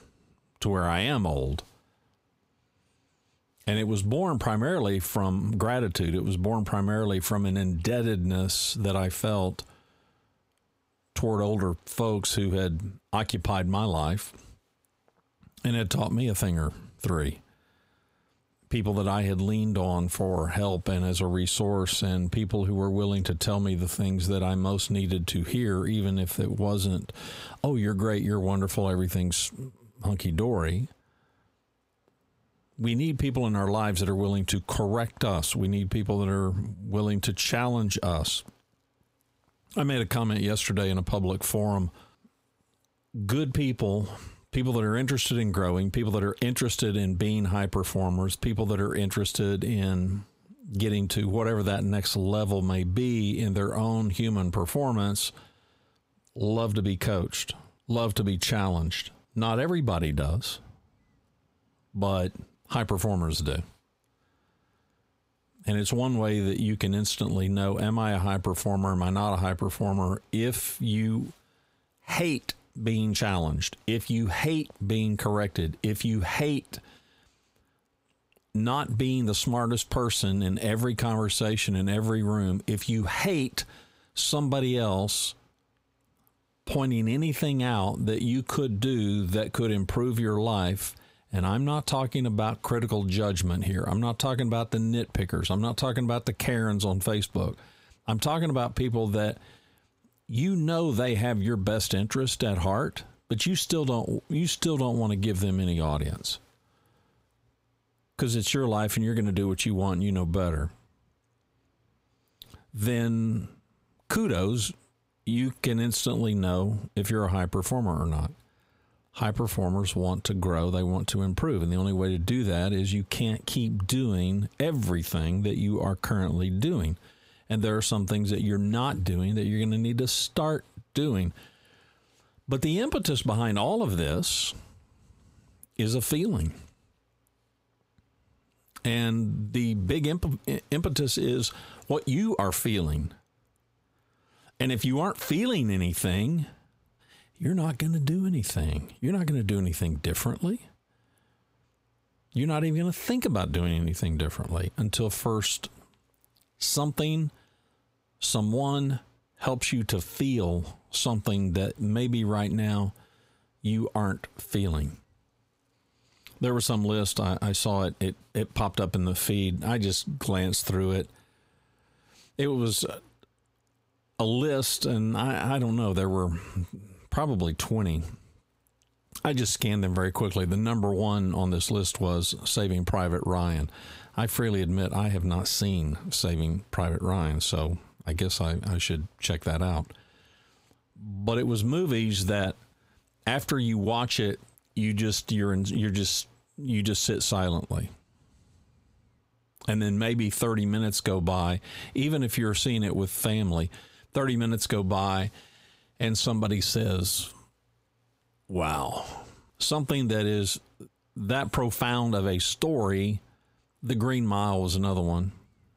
to where I am old. And it was born primarily from gratitude. It was born primarily from an indebtedness that I felt toward older folks who had occupied my life and had taught me a thing or three. People that I had leaned on for help and as a resource, and people who were willing to tell me the things that I most needed to hear, even if it wasn't, oh, you're great, you're wonderful, everything's hunky dory. We need people in our lives that are willing to correct us, we need people that are willing to challenge us. I made a comment yesterday in a public forum good people. People that are interested in growing, people that are interested in being high performers, people that are interested in getting to whatever that next level may be in their own human performance love to be coached, love to be challenged. Not everybody does, but high performers do. And it's one way that you can instantly know am I a high performer, am I not a high performer, if you hate. Being challenged, if you hate being corrected, if you hate not being the smartest person in every conversation in every room, if you hate somebody else pointing anything out that you could do that could improve your life, and I'm not talking about critical judgment here, I'm not talking about the nitpickers, I'm not talking about the Karens on Facebook, I'm talking about people that. You know they have your best interest at heart, but you still don't you still don't want to give them any audience. Cuz it's your life and you're going to do what you want, and you know better. Then kudos, you can instantly know if you're a high performer or not. High performers want to grow, they want to improve, and the only way to do that is you can't keep doing everything that you are currently doing and there are some things that you're not doing that you're going to need to start doing but the impetus behind all of this is a feeling and the big impetus is what you are feeling and if you aren't feeling anything you're not going to do anything you're not going to do anything differently you're not even going to think about doing anything differently until first something Someone helps you to feel something that maybe right now you aren't feeling. There was some list, I, I saw it, it it popped up in the feed. I just glanced through it. It was a list and I, I don't know, there were probably twenty. I just scanned them very quickly. The number one on this list was Saving Private Ryan. I freely admit I have not seen saving private Ryan, so I guess I, I should check that out, but it was movies that after you watch it, you just, you're in, you're just, you just sit silently and then maybe 30 minutes go by, even if you're seeing it with family, 30 minutes go by and somebody says, wow, something that is that profound of a story. The green mile was another one.